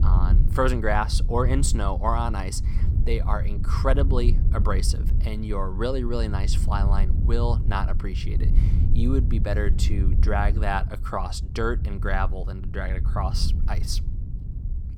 on frozen grass or in snow or on ice, they are incredibly abrasive and your really really nice fly line will not appreciate it. You would be better to drag that across dirt and gravel than to drag it across ice.